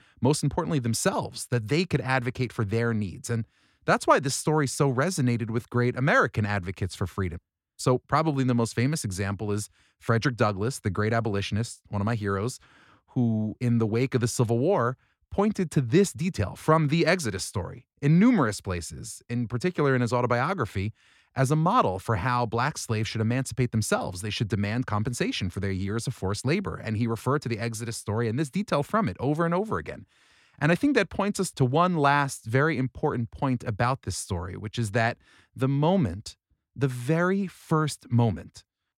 most importantly themselves that they could advocate for their needs. And that's why this story so resonated with great American advocates for freedom. So, probably the most famous example is Frederick Douglass, the great abolitionist, one of my heroes, who, in the wake of the Civil War, pointed to this detail from the Exodus story in numerous places, in particular in his autobiography. As a model for how black slaves should emancipate themselves, they should demand compensation for their years of forced labor. And he referred to the Exodus story and this detail from it over and over again. And I think that points us to one last very important point about this story, which is that the moment, the very first moment,